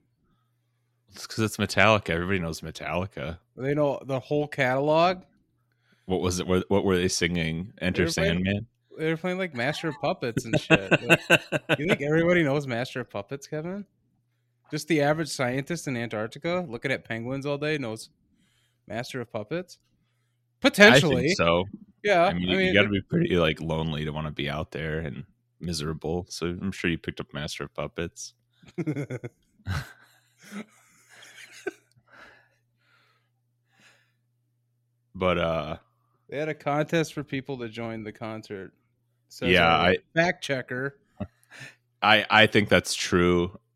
it's because it's metallica everybody knows metallica they know the whole catalog what was it what, what were they singing enter they were playing, sandman they're playing like master of puppets and shit like, you think everybody knows master of puppets kevin just the average scientist in antarctica looking at penguins all day knows master of puppets potentially I think so yeah I mean, I mean, you got to be pretty like lonely to want to be out there and miserable so i'm sure you picked up master of puppets But uh they had a contest for people to join the concert. So yeah, fact checker. I I think that's true.